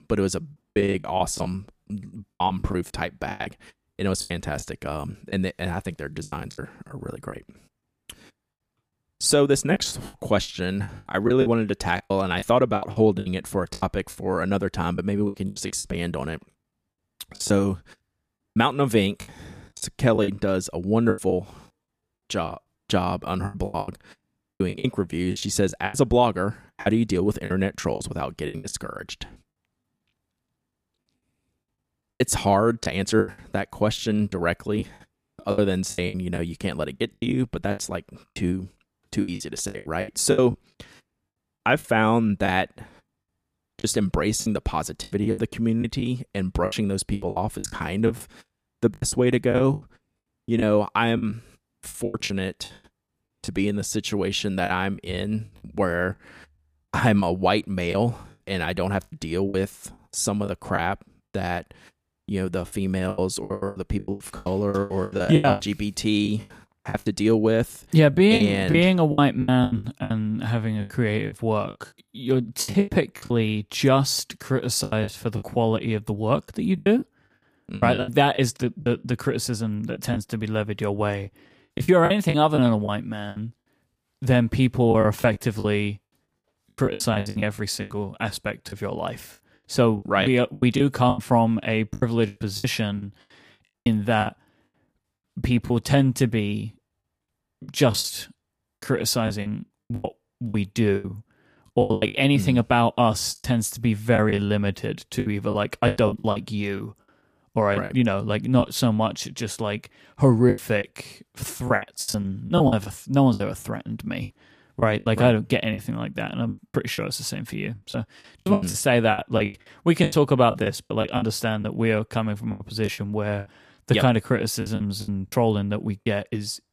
But it was a big, awesome bomb-proof type bag, and it was fantastic. Um, and the, and I think their designs are are really great. So this next question, I really wanted to tackle, and I thought about holding it for a topic for another time, but maybe we can just expand on it. So, Mountain of Ink, so Kelly does a wonderful job job on her blog doing ink reviews she says as a blogger how do you deal with internet trolls without getting discouraged it's hard to answer that question directly other than saying you know you can't let it get to you but that's like too too easy to say right so i've found that just embracing the positivity of the community and brushing those people off is kind of the best way to go you know i'm fortunate to be in the situation that I'm in where I'm a white male and I don't have to deal with some of the crap that you know the females or the people of color or the yeah. LGBT have to deal with. Yeah, being and, being a white man and having a creative work, you're typically just criticized for the quality of the work that you do. Mm-hmm. Right? Like that is the, the, the criticism that tends to be levied your way. If you are anything other than a white man, then people are effectively criticizing every single aspect of your life. So right. we we do come from a privileged position in that people tend to be just criticizing what we do, or like anything mm. about us tends to be very limited to either like I don't like you or I, right. you know like not so much just like horrific threats and no one ever no one's ever threatened me right like right. i don't get anything like that and i'm pretty sure it's the same for you so just mm-hmm. wanted to say that like we can talk about this but like understand that we are coming from a position where the yep. kind of criticisms and trolling that we get is